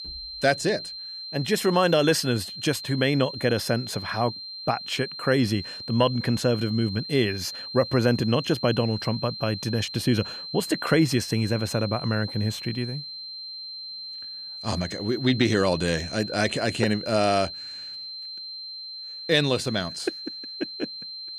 that's it. And just remind our listeners, just who may not get a sense of how batshit crazy the modern conservative movement is, represented not just by Donald Trump but by Dinesh D'Souza. What's the craziest thing he's ever said about American history? Do you think? Oh my God, we, we'd be here all day. I I, I can't even uh, – endless amounts.